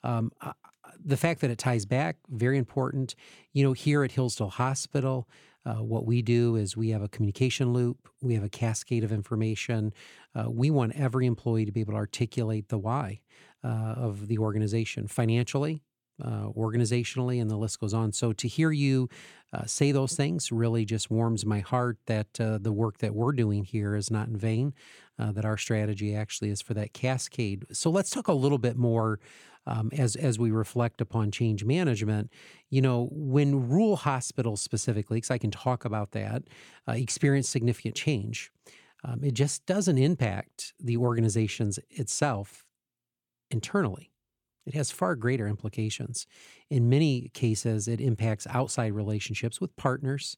uh, the fact that it ties back, very important. You know, here at Hillsdale Hospital, uh, what we do is we have a communication loop, we have a cascade of information. Uh, we want every employee to be able to articulate the why uh, of the organization financially. Uh, organizationally, and the list goes on. So, to hear you uh, say those things really just warms my heart that uh, the work that we're doing here is not in vain, uh, that our strategy actually is for that cascade. So, let's talk a little bit more um, as, as we reflect upon change management. You know, when rural hospitals specifically, because I can talk about that, uh, experience significant change, um, it just doesn't impact the organizations itself internally. It has far greater implications. In many cases, it impacts outside relationships with partners,